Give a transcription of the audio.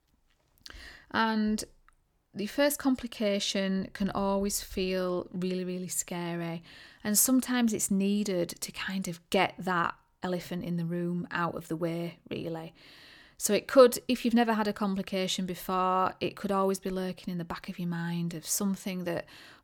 and the first complication can always feel really really scary and sometimes it's needed to kind of get that elephant in the room out of the way really so it could if you've never had a complication before it could always be lurking in the back of your mind of something that